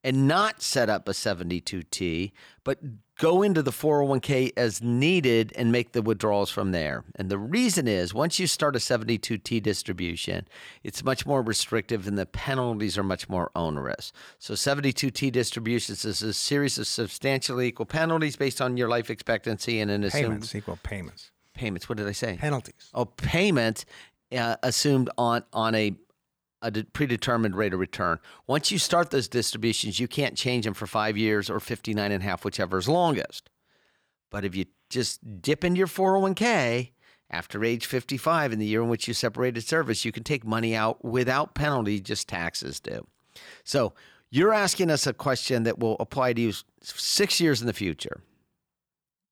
And not set up a 72t, but go into the 401k as needed and make the withdrawals from there. And the reason is, once you start a 72t distribution, it's much more restrictive, and the penalties are much more onerous. So, 72t distributions is a series of substantially equal penalties based on your life expectancy and an assumed equal payments. Payments. What did I say? Penalties. Oh, payments uh, assumed on on a a predetermined rate of return. Once you start those distributions, you can't change them for five years or 59 and a half, whichever is longest. But if you just dip in your 401k after age 55, in the year in which you separated service, you can take money out without penalty, just taxes do. So you're asking us a question that will apply to you six years in the future.